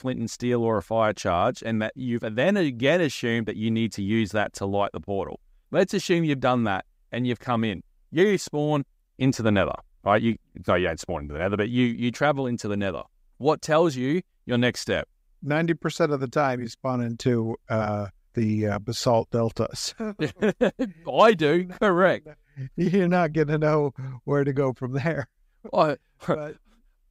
and steel or a fire charge, and that you've then again assumed that you need to use that to light the portal. Let's assume you've done that and you've come in. You spawn into the nether, right? You no, you ain't spawn into the nether, but you, you travel into the nether. What tells you your next step? Ninety percent of the time, you spawn into uh, the uh, basalt deltas. I do no, correct. No, you're not going to know where to go from there. I, but...